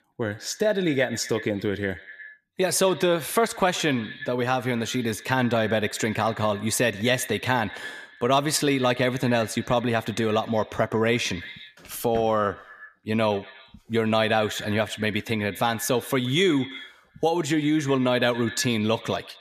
we're steadily getting stuck into it here yeah, so the first question that we have here on the sheet is can diabetics drink alcohol? You said yes they can. But obviously, like everything else, you probably have to do a lot more preparation for, you know, your night out, and you have to maybe think in advance. So for you, what would your usual night out routine look like?